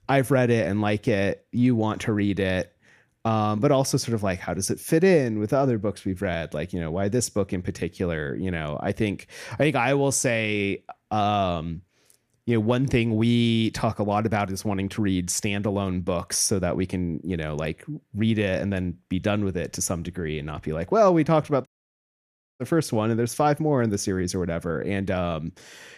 i've read it and like it you want to read it um but also sort of like how does it fit in with other books we've read like you know why this book in particular you know i think i think i will say um you know one thing we talk a lot about is wanting to read standalone books so that we can you know like read it and then be done with it to some degree and not be like well we talked about the first one and there's five more in the series or whatever and um